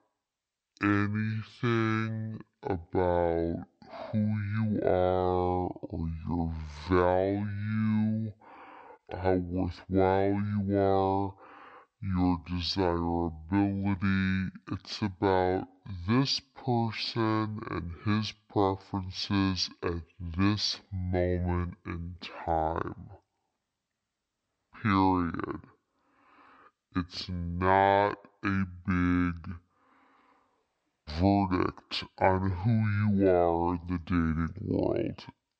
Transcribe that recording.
anything about who you are or your value how worthwhile you are your desirability it's about this person and his preferences at this moment in time period it's not a big Verdict on who you are in the dating world